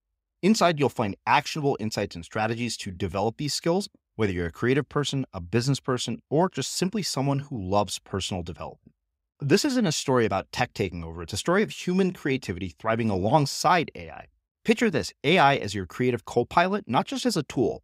Inside, you'll find actionable insights and strategies to develop these skills, whether you're a creative person, a business person, or just simply someone who loves personal development. This isn't a story about tech taking over, it's a story of human creativity thriving alongside AI. Picture this: AI as your creative co-pilot, not just as a tool,